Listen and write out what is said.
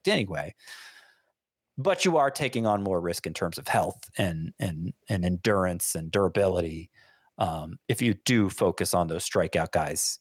anyway. But you are taking on more risk in terms of health and and and endurance and durability um, if you do focus on those strikeout guys